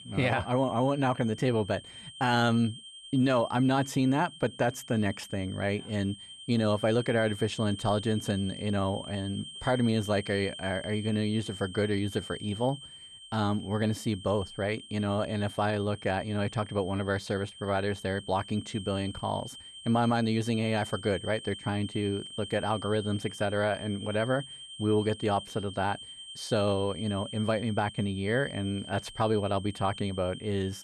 uh, yeah, I, I, won't, I won't knock on the table, but um, no, I'm not seeing that, but that's the next thing, right? And, you know, if I look at artificial intelligence and, you know, and part of me is like, are you, are, are you going to use it for good or use it for evil? Um, we're going to see both, right? You know, and if I look at, you know, I talked about one of our service providers, they're blocking 2 billion calls. In my mind, they're using AI for good, right? They're trying to look at algorithms, et cetera, and whatever. We will get the opposite of that. So, you know, invite me back in a year. And that's probably what I'll be talking about is,